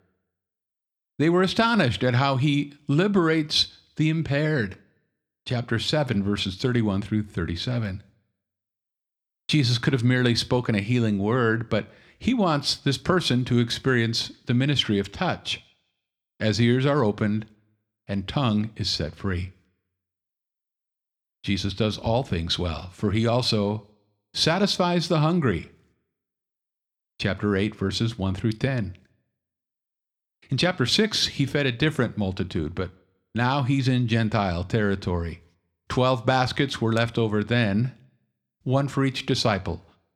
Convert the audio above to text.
they were astonished at how he liberates the impaired Chapter 7, verses 31 through 37. Jesus could have merely spoken a healing word, but he wants this person to experience the ministry of touch as ears are opened and tongue is set free. Jesus does all things well, for he also satisfies the hungry. Chapter 8, verses 1 through 10. In chapter 6, he fed a different multitude, but now he's in Gentile territory. Twelve baskets were left over then, one for each disciple,